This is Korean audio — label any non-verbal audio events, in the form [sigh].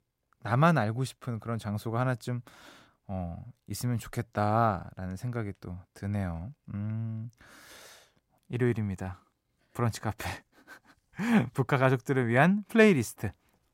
나만 알고 싶은 그런 장소가 하나쯤. 어 있으면 좋겠다라는 생각이 또 드네요. 음 일요일입니다. 브런치 카페 [laughs] 북한 가족들을 위한 플레이리스트